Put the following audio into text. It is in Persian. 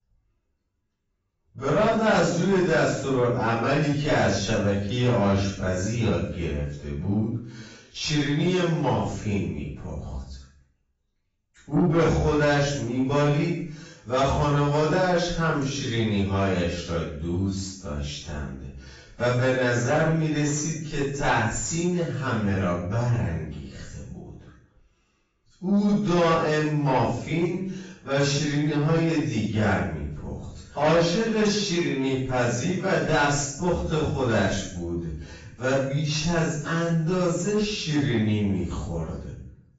براد از روی دستورالعملی که از شبکه آشپزی یاد گرفته بود شیرینی مافین میپخت او به خودش میبالید و خانوادهش هم شیرینی هایش را دوست داشتند و به نظر می رسید که تحسین همه را برانگیخته بود. او دائم مافین و شیرینی های دیگر میپخت پخت. عاشق شیرینی پزی و دستپخت خودش بود و بیش از اندازه شیرینی می خورد.